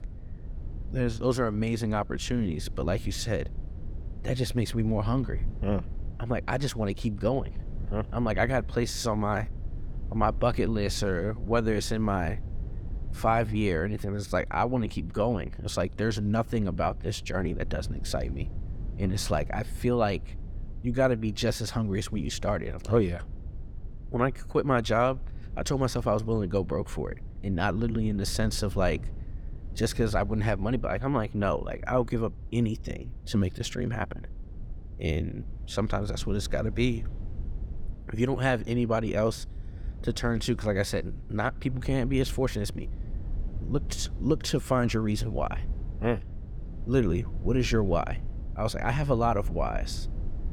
there's those are amazing opportunities but like you said that just makes me more hungry yeah. I'm like I just want to keep going uh-huh. I'm like I got places on my on my bucket list or whether it's in my Five year or anything, it's like I want to keep going. It's like there's nothing about this journey that doesn't excite me, and it's like I feel like you got to be just as hungry as when you started. I'm like, oh yeah, when I quit my job, I told myself I was willing to go broke for it, and not literally in the sense of like just because I wouldn't have money, but like I'm like no, like I'll give up anything to make this dream happen. And sometimes that's what it's got to be. If you don't have anybody else to turn to, because like I said, not people can't be as fortunate as me. Look, to, look to find your reason why. Yeah. Literally, what is your why? I was like, I have a lot of whys.